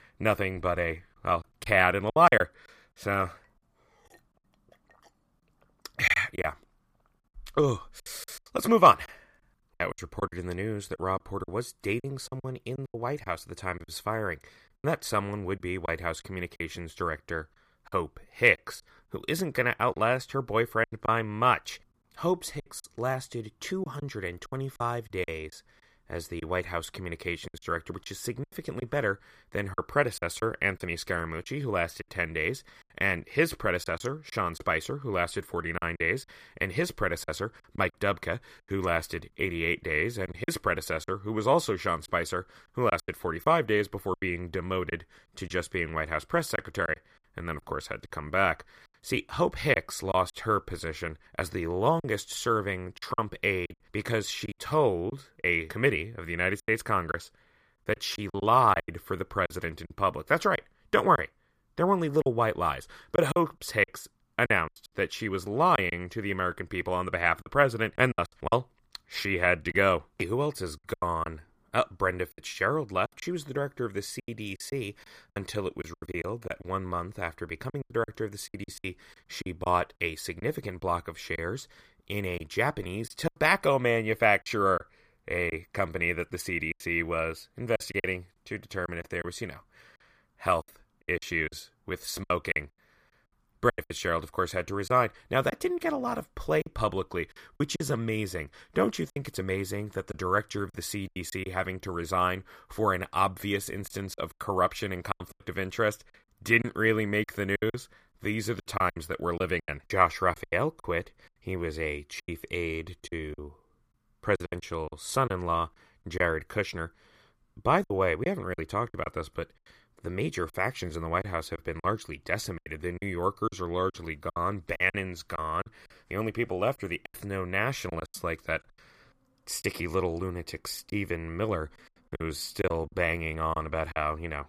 nothing but a, well, cad and a liar. So, yeah. Oh, let's move on. Now it was reported in the news that Rob Porter was dating someone in the White House at the time of his firing, and that someone would be White House Communications Director. Hope Hicks, who isn't going to outlast her boyfriend by much. Hope's Hicks lasted 225 days as the White House communications director, which is significantly better than her predecessor, Anthony Scaramucci, who lasted 10 days, and his predecessor, Sean Spicer, who lasted 49 days, and his predecessor, Mike Dubka, who lasted 88 days, and his predecessor, who was also Sean Spicer, who lasted 45 days before being demoted to just being White House press secretary. And then, of course, had to come back. See, Hope Hicks lost her position as the longest serving Trump aide because she told a committee of the United States Congress that she lied for the president in public. That's right. Don't worry. They're only little white lies. But Hope Hicks announced that she was lying to the American people on the behalf of the president, and thus, well, she had to go. Hey, who else has gone? Uh, Brenda Fitzgerald left. She was the director of the CDC until it was revealed that one month after becoming the director of the CDC, she bought a significant block of shares in a Japanese tobacco manufacturer, a company that the CDC was investigating to determine if there was, you know, health issues with smoking. Brenda Fitzgerald, of course, had to resign. Now, that didn't get a lot of play publicly, which is amazing. Don't you think it's amazing that the director of the CDC having to resign for an obvious instance of corruption and conflict of interest didn't really make the news? These are the times that we're living in. Josh Raphael quit. He was a chief aide to presidential son in law, Jared Kushner. By the way, we haven't really talked about this, but. The major factions in the White House have been largely decimated. The New Yorkers are largely gone. Bannon's gone. The only people left are the ethno nationalists, like that sticky little lunatic Stephen Miller, who's still banging on about how, you know,